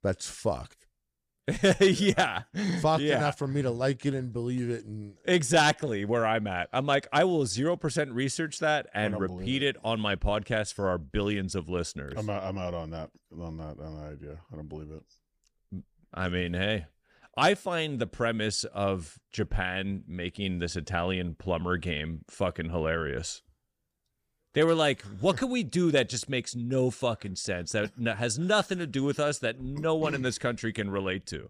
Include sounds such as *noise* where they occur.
that's fucked *laughs* yeah fuck yeah. enough for me to like it and believe it and exactly where i'm at i'm like i will 0% research that and repeat it. it on my podcast for our billions of listeners i'm out, I'm out on, that, on that on that idea i don't believe it i mean hey i find the premise of japan making this italian plumber game fucking hilarious they were like, what can we do that just makes no fucking sense, that has nothing to do with us, that no one in this country can relate to?